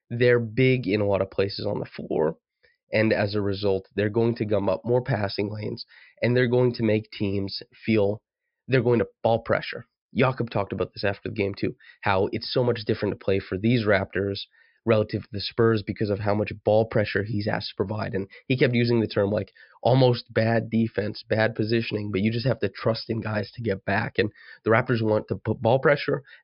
They're big in a lot of places on the floor. And as a result, they're going to gum up more passing lanes and they're going to make teams feel they're going to ball pressure. Jakob talked about this after the game too, how it's so much different to play for these Raptors relative to the Spurs because of how much ball pressure he's asked to provide. And he kept using the term like almost bad defense, bad positioning, but you just have to trust in guys to get back. And the Raptors want to put ball pressure,